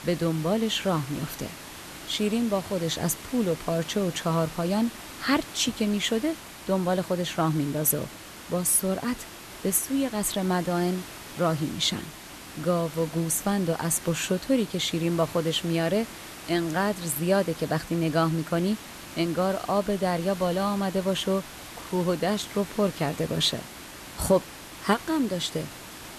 به دنبالش راه میافته. شیرین با خودش از پول و پارچه و چهار پایان هر چی که می دنبال خودش راه میندازه و با سرعت به سوی قصر مدائن راهی میشن. گاو و گوسفند و اسب و شطوری که شیرین با خودش میاره انقدر زیاده که وقتی نگاه میکنی انگار آب دریا بالا آمده باشه و کوه و دشت رو پر کرده باشه. خب حقم داشته.